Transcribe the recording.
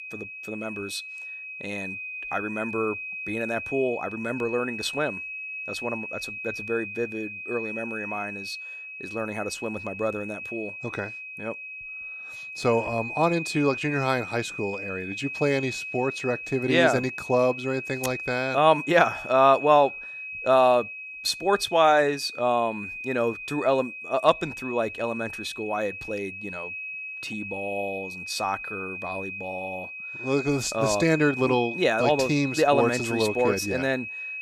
for the for the members. And I remember being in that pool. I remember learning to swim. That's one of that's a that's a very vivid early memory of mine is is learning how to swim with my brother in that pool. Okay. Yep. So, um, on into like junior high and high school area, did you play any sports or activities, yeah. any clubs or anything like that? Um yeah, uh, well, uh, sports-wise, um, you know, through ele- uh, up and through like elementary school, I had played, you know, T-balls and soccer, volleyball. look the, the, the uh, standard little yeah, like teams, the elementary as a sports. Kid, yeah. And then